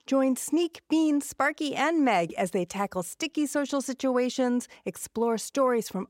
Join Sneak Bean, Sparky and Meg as they tackle sticky social situations, explore stories from